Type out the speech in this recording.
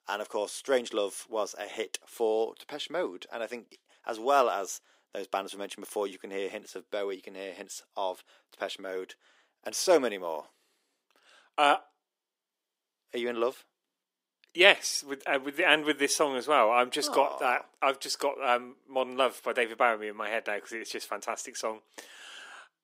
and of course strange love was a hit for Depeche Mode and I think as well as those bands we mentioned before you can hear hints of Bowie you can hear hints of Depeche Mode and so many more uh are you in love Yes, with, uh, with the, and with this song as well. I've just Aww. got that. I've just got um, "Modern Love" by David Bowie in my head now because it's just a fantastic song. Uh,